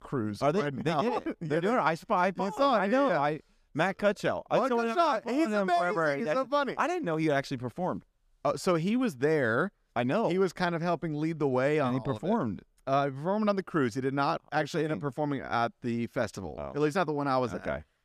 cruise. Are they? they no. did it. They're doing it. I saw. I saw. I know. I Matt Cutshall. Hey, he's amazing. Br- br- he's so funny. I didn't know he actually performed. Oh, so he was there. I know. He was kind of helping lead the way on the cruise. Uh, he performed. Uh performing on the cruise. He did not actually end up performing at the festival. Oh, at least not the one I was okay.